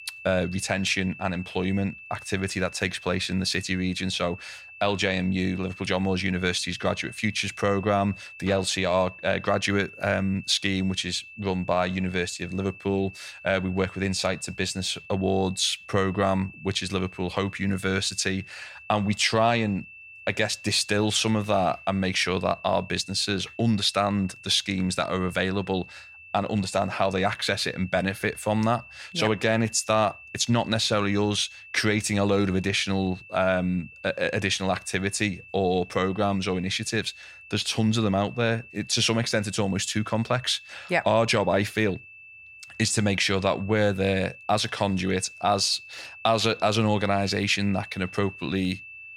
uh, retention and employment activity that takes place in the city region so ljmu liverpool john moores university's graduate futures programme the lcr uh, graduate um, scheme which is run by university of liverpool uh, we work with insight to business awards programme which is liverpool hope university and we try and i guess distill some of that and make sure that our businesses understand the schemes that are available and understand how they access it and benefit from that. So yep. again, it's that it's not necessarily us creating a load of additional um a- additional activity or programs or initiatives. There's tons of them out there. It, to some extent, it's almost too complex. Yep. Our job, I feel, is to make sure that we're there as a conduit, as as, a, as an organization that can appropriately